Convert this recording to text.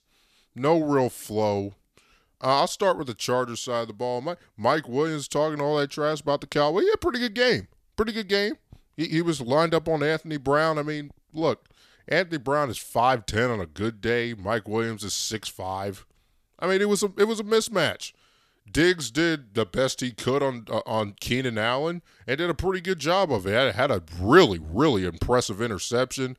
No real flow. Uh, I'll start with the Chargers' side of the ball. My, Mike Williams talking all that trash about the Cowboys. Well, yeah, pretty good game. Pretty good game. He, he was lined up on Anthony Brown. I mean, look, Anthony Brown is five ten on a good day. Mike Williams is six five. I mean, it was a, it was a mismatch. Diggs did the best he could on uh, on Keenan Allen and did a pretty good job of it. it had a really really impressive interception,